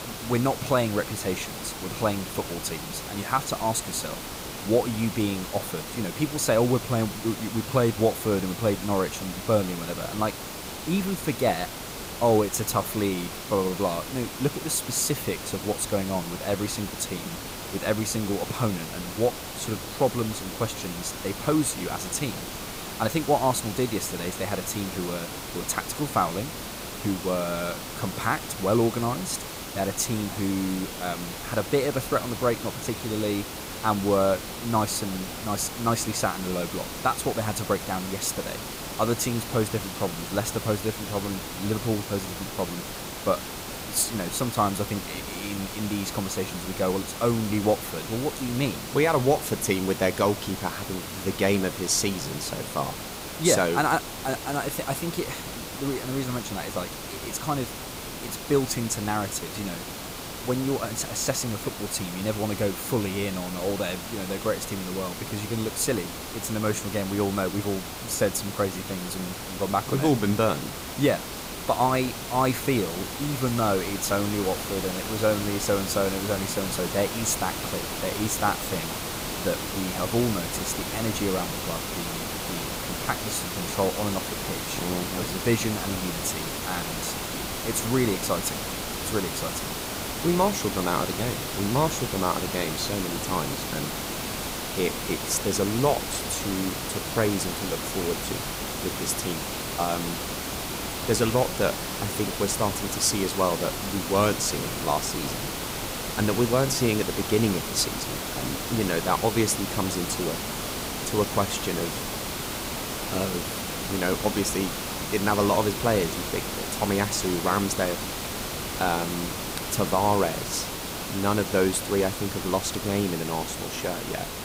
we're not playing reputations we're playing football teams and you have to ask yourself what are you being offered you know people say oh we're playing we, we played Watford and we played Norwich and Burnley and whatever and like even forget Oh it's a tough league blah blah blah. No look at the specifics of what's going on with every single team, with every single opponent and what Sort of problems and questions they pose you as a team, and I think what Arsenal did yesterday is they had a team who were who were tactical fouling, who were compact, well organised. They had a team who um, had a bit of a threat on the break, not particularly, and were nice and nice nicely sat in a low block. That's what they had to break down yesterday. Other teams posed different problems. Leicester posed a different problem. Liverpool posed a different problem, but. It's you know sometimes I think in in these conversations we go well it's only Watford well what do you mean we had a Watford team with their goalkeeper having the game of his season so far yeah so- and I and I think I think it the re- and the reason I mention that is like it's kind of it's built into narratives you know when you're assessing a football team you never want to go fully in on all their you know their greatest team in the world because you're going to look silly it's an emotional game we all know we've all said some crazy things and, and gone back we've on it. we've all been burned yeah. But I, I feel even though it's only Watford and it was only so and so and it was only so and so, there is that click, there is that thing that we have all noticed. The energy around the club, the the compactness and control on and off the pitch. Mm-hmm. There is a vision and a unity, and it's really exciting. It's really exciting. We marshaled them out of the game. We marshaled them out of the game so many times, and it, it's there's a lot to to praise and to look forward to with this team. Um, there's a lot that I think we're starting to see as well that we weren't seeing last season, and that we weren't seeing at the beginning of the season. And you know that obviously comes into a to a question of of you know obviously he didn't have a lot of his players. You think that Tommy Asu, Ramsdale, um, Tavares, none of those three I think have lost a game in an Arsenal shirt yet.